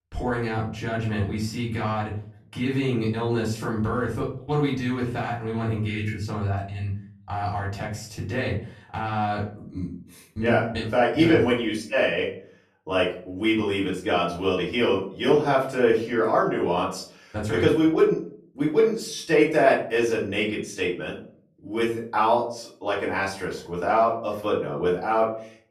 pouring out judgment. We see God giving illness from birth. What do we do with that? And we want to engage with some of that in uh, our text today. Uh, m- yeah, in fact, even right? when you say like we believe it's God's will to heal, you'll have to hear our nuance. That's right. because we wouldn't. We wouldn't state that as a naked statement without like an asterisk, without a footnote, without